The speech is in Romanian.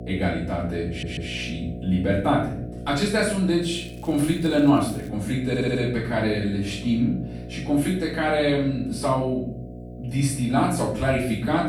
egalitate și libertate. Acestea sunt, deci, conflictele noastre, conflicte pe care le știm și conflicte care s-au distilat sau clarificat